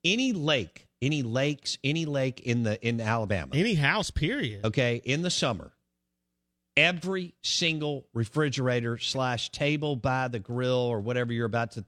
Any lake. Any lakes, any lake in the in Alabama. Any house, period. Okay, in the summer, every single refrigerator slash table by the grill or whatever you're about to